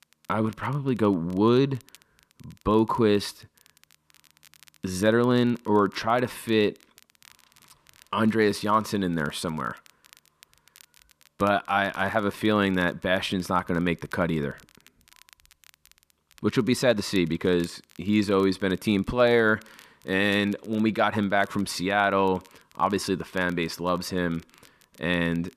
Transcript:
I would probably go Wood, Boquist, Zetterlin, or try to fit andreas Janssen in there somewhere but i i have a feeling that bastion's not going to make the cut either which would be sad to see because he's always been a team player and when we got him back from seattle obviously the fan base loves him and